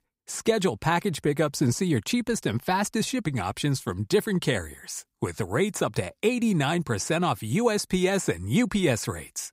Schedule package pickups and see your cheapest and fastest shipping options from different carriers with rates up to 89% off USPS and UPS rates